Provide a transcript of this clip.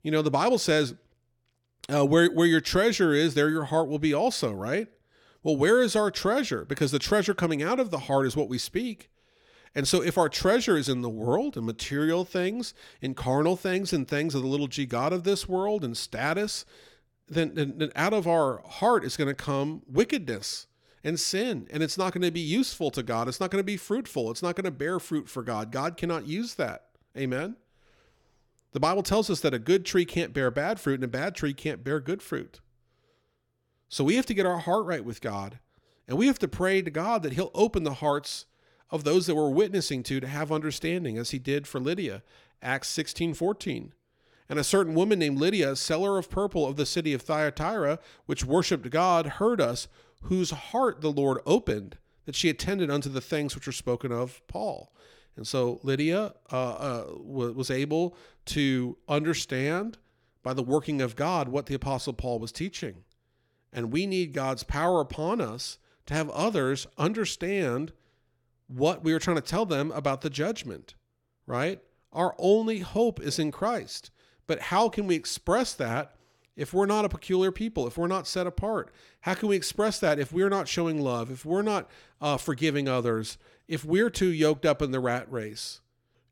You know, the Bible says uh, where, where your treasure is, there your heart will be also, right? Well, where is our treasure? Because the treasure coming out of the heart is what we speak. And so, if our treasure is in the world and material things and carnal things and things of the little g God of this world and status, then, then, then out of our heart is going to come wickedness and sin. And it's not going to be useful to God. It's not going to be fruitful. It's not going to bear fruit for God. God cannot use that. Amen? The Bible tells us that a good tree can't bear bad fruit and a bad tree can't bear good fruit. So we have to get our heart right with God, and we have to pray to God that He'll open the hearts of those that we're witnessing to to have understanding, as He did for Lydia, Acts sixteen fourteen, and a certain woman named Lydia, seller of purple of the city of Thyatira, which worshipped God, heard us, whose heart the Lord opened, that she attended unto the things which were spoken of Paul, and so Lydia uh, uh, was able to understand by the working of God what the apostle Paul was teaching. And we need God's power upon us to have others understand what we are trying to tell them about the judgment, right? Our only hope is in Christ. But how can we express that if we're not a peculiar people, if we're not set apart? How can we express that if we're not showing love, if we're not uh, forgiving others, if we're too yoked up in the rat race?